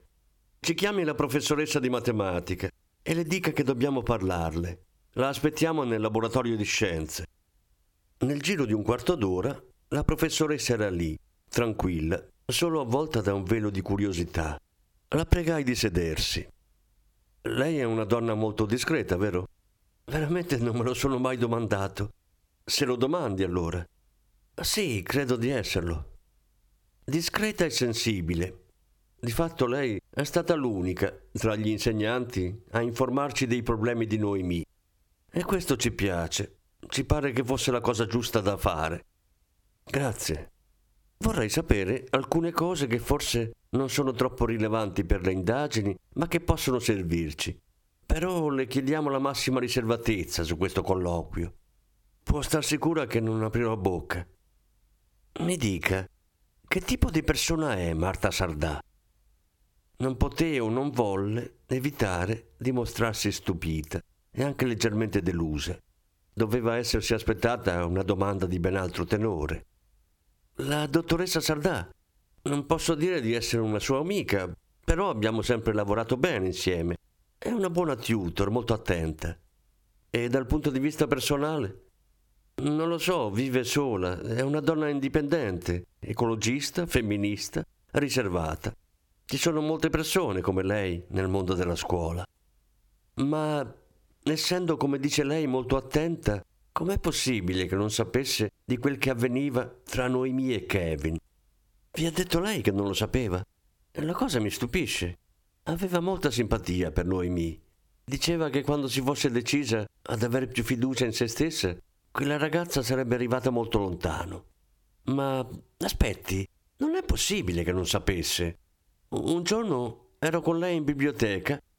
Ci chiami la professoressa di matematica e le dica che dobbiamo parlarle. La aspettiamo nel laboratorio di scienze. Nel giro di un quarto d'ora la professoressa era lì, tranquilla, solo avvolta da un velo di curiosità. La pregai di sedersi. Lei è una donna molto discreta, vero? Veramente non me lo sono mai domandato. Se lo domandi allora. Sì, credo di esserlo. Discreta e sensibile. Di fatto lei è stata l'unica tra gli insegnanti a informarci dei problemi di Noemi. E questo ci piace. Ci pare che fosse la cosa giusta da fare. Grazie. Vorrei sapere alcune cose che forse non sono troppo rilevanti per le indagini ma che possono servirci. Però le chiediamo la massima riservatezza su questo colloquio. Può star sicura che non aprirò bocca. Mi dica, che tipo di persona è Marta Sardà? Non poteva o non volle evitare di mostrarsi stupita e anche leggermente delusa. Doveva essersi aspettata una domanda di ben altro tenore. La dottoressa Sardà. Non posso dire di essere una sua amica, però abbiamo sempre lavorato bene insieme. È una buona tutor, molto attenta. E dal punto di vista personale? Non lo so, vive sola. È una donna indipendente, ecologista, femminista, riservata. Ci sono molte persone come lei nel mondo della scuola. Ma, essendo, come dice lei, molto attenta, com'è possibile che non sapesse di quel che avveniva fra noi miei e Kevin? Vi ha detto lei che non lo sapeva? La cosa mi stupisce. Aveva molta simpatia per Noemi. Diceva che quando si fosse decisa ad avere più fiducia in se stessa, quella ragazza sarebbe arrivata molto lontano. Ma aspetti, non è possibile che non sapesse. Un giorno ero con lei in biblioteca